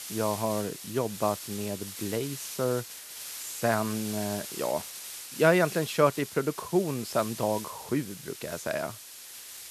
Jag har jobbat med Blazer sen... Ja, jag har egentligen kört i produktion sen dag sju, brukar jag säga.